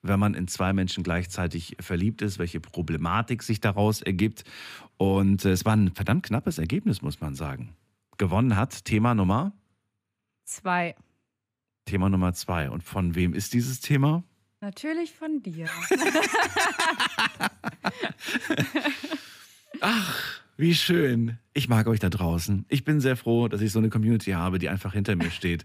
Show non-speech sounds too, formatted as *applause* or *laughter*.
wenn man in zwei Menschen gleichzeitig verliebt ist, welche Problematik sich daraus ergibt. Und es war ein verdammt knappes Ergebnis, muss man sagen. Gewonnen hat Thema Nummer. Zwei. Thema Nummer zwei. Und von wem ist dieses Thema? Natürlich von dir. *laughs* Ach. Wie schön. Ich mag euch da draußen. Ich bin sehr froh, dass ich so eine Community habe, die einfach hinter *laughs* mir steht.